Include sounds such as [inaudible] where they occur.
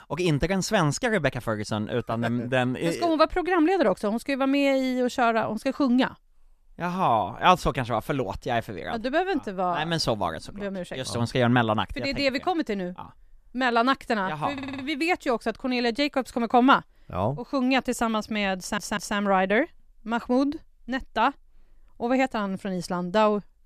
och inte den svenska Rebecca Ferguson, utan den... Hon [laughs] ska hon vara programledare också? Hon ska ju vara med i och köra, och hon ska sjunga Jaha, så alltså, kanske det var, förlåt jag är förvirrad ja, Du behöver inte ja. vara... Nej men så var det såklart Just det, ja. hon ska göra en mellanakt För det är det vi kommer till nu, ja. mellanakterna Vi vet ju också att Cornelia Jacobs kommer komma ja. och sjunga tillsammans med Sam Ryder, Mahmoud, Netta och vad heter han från Island? Daw... Äh, äh, äh, äh,